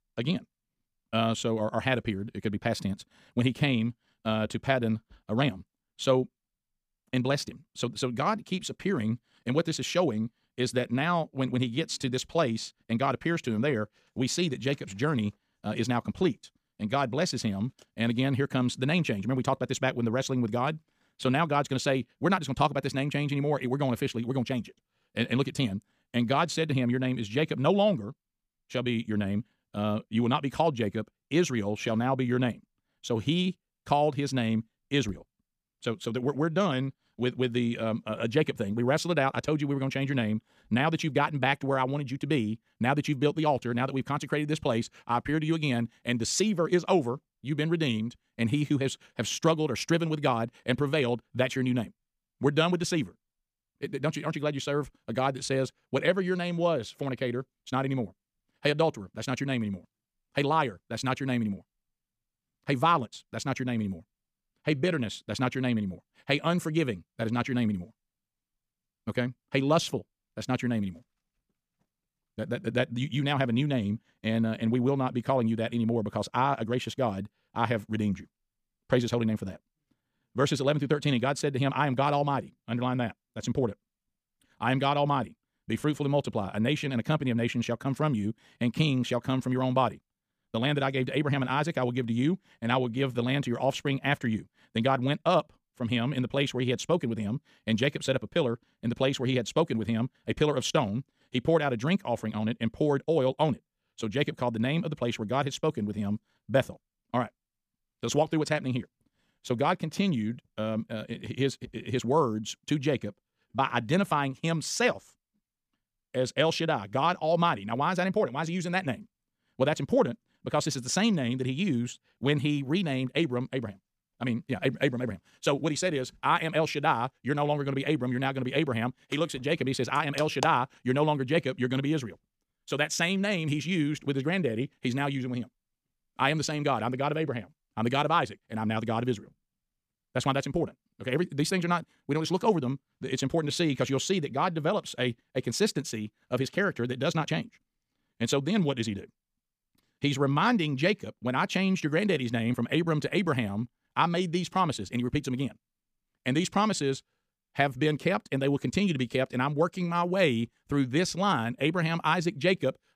again. Uh, so or, or had appeared. It could be past tense, when he came uh, to padden Aram So and blessed him. So so God keeps appearing, and what this is showing. Is that now when, when he gets to this place and God appears to him there, we see that Jacob's journey uh, is now complete and God blesses him. And again, here comes the name change. Remember, we talked about this back when the wrestling with God? So now God's going to say, We're not just going to talk about this name change anymore. We're going to officially, we're going to change it. And, and look at 10. And God said to him, Your name is Jacob no longer shall be your name. Uh, you will not be called Jacob. Israel shall now be your name. So he called his name Israel. So so that we're, we're done with with the um, a, a Jacob thing. We wrestled it out. I told you we were going to change your name. Now that you've gotten back to where I wanted you to be, now that you've built the altar, now that we've consecrated this place, I appear to you again and deceiver is over you've been redeemed and he who has have struggled or striven with god and prevailed that's your new name. we're done with deceiver it, it, don't you aren't you glad you serve a god that says whatever your name was fornicator it's not anymore hey adulterer that's not your name anymore hey liar that's not your name anymore hey violence that's not your name anymore hey bitterness that's not your name anymore. Hey unforgiving, that is not your name anymore. Okay? Hey lustful, that's not your name anymore. That that that, that you, you now have a new name and uh, and we will not be calling you that anymore because I a gracious God, I have redeemed you. Praise his holy name for that. Verses 11 through 13 and God said to him, "I am God Almighty." Underline that. That's important. I am God Almighty. Be fruitful and multiply. A nation and a company of nations shall come from you, and kings shall come from your own body. The land that I gave to Abraham and Isaac I will give to you, and I will give the land to your offspring after you. Then God went up from him in the place where he had spoken with him, and Jacob set up a pillar in the place where he had spoken with him, a pillar of stone. He poured out a drink offering on it and poured oil on it. So Jacob called the name of the place where God had spoken with him Bethel. All right. Let's walk through what's happening here. So God continued um, uh, his, his words to Jacob by identifying himself as El Shaddai, God Almighty. Now, why is that important? Why is he using that name? Well, that's important. Because this is the same name that he used when he renamed Abram, Abraham. I mean, yeah, Abr- Abram, Abraham. So what he said is, I am El Shaddai. You're no longer going to be Abram. You're now going to be Abraham. He looks at Jacob. He says, I am El Shaddai. You're no longer Jacob. You're going to be Israel. So that same name he's used with his granddaddy, he's now using with him. I am the same God. I'm the God of Abraham, I'm the God of Isaac, and I'm now the God of Israel that's why that's important okay every these things are not we don't just look over them it's important to see because you'll see that god develops a a consistency of his character that does not change and so then what does he do he's reminding jacob when i changed your granddaddy's name from abram to abraham i made these promises and he repeats them again and these promises have been kept and they will continue to be kept, and I'm working my way through this line, Abraham, Isaac, Jacob,